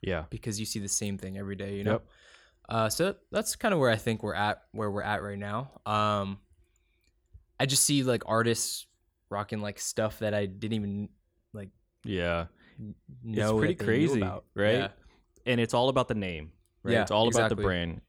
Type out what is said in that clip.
yeah because you see the same thing every day you know yep. uh, so that's kind of where i think we're at where we're at right now Um. i just see like artists rocking like stuff that i didn't even like yeah know it's pretty crazy about. right yeah. and it's all about the name right yeah, it's all exactly. about the brand